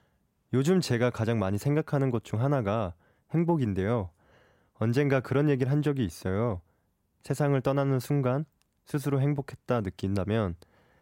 요즘 제가 가장 많이 생각하는 것중 하나가 행복인데요. 언젠가 그런 얘기 를한 적이 있어요. 세상을 떠나는 순간 스스로 행복했다 느낀다면